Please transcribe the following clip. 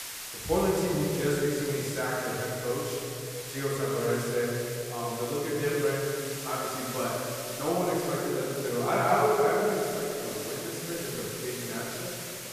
A Portland team who just recently sacked their head coach, Gio Savarese. Um, they're looking different, obviously, but no one expected them to. I, I was I wouldn't expect them to win necessarily because it's a big matchup,